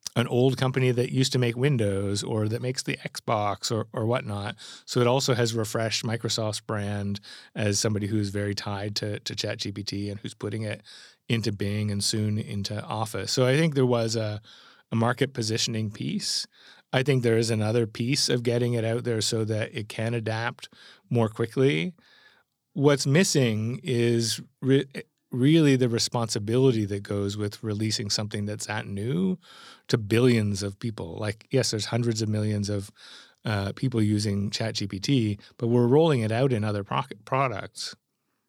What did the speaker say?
an old company that used to make Windows or that makes the Xbox or, or whatnot. So it also has refreshed Microsoft's brand as somebody who's very tied to, to ChatGPT and who's putting it into Bing and soon into Office. So I think there was a, a market positioning piece. I think there is another piece of getting it out there so that it can adapt more quickly. What's missing is. Re- Really, the responsibility that goes with releasing something that's that new to billions of people. Like, yes, there's hundreds of millions of uh, people using ChatGPT, but we're rolling it out in other pro- products.